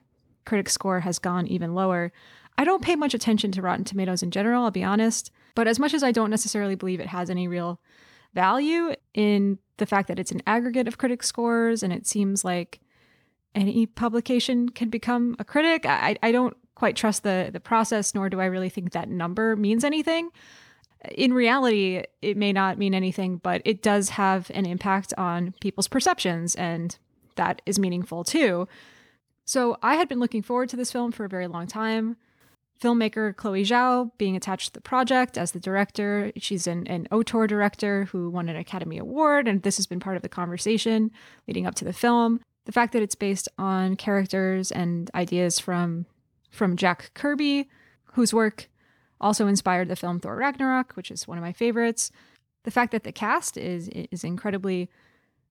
critic score has gone even lower i don't pay much attention to rotten tomatoes in general i'll be honest but as much as i don't necessarily believe it has any real value in the fact that it's an aggregate of critic scores and it seems like any publication can become a critic i, I don't Quite trust the, the process, nor do I really think that number means anything. In reality, it may not mean anything, but it does have an impact on people's perceptions, and that is meaningful too. So I had been looking forward to this film for a very long time. Filmmaker Chloe Zhao being attached to the project as the director, she's an Otor an director who won an Academy Award, and this has been part of the conversation leading up to the film. The fact that it's based on characters and ideas from from Jack Kirby whose work also inspired the film Thor Ragnarok which is one of my favorites the fact that the cast is is incredibly